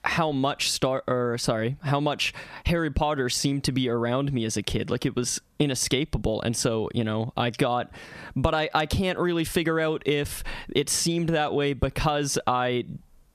how much star or sorry, how much Harry Potter seemed to be around me as a kid. Like it was inescapable and so, you know, I got but I, I can't really figure out if it seemed that way because I